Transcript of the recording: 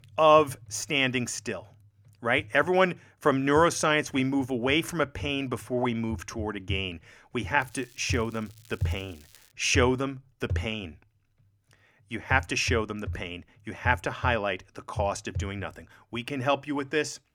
of standing still, right? Everyone from neuroscience, we move away from a pain before we move toward a gain. We have to show them the pain. Show them the pain you have to show them the pain you have to highlight the cost of doing nothing we can help you with this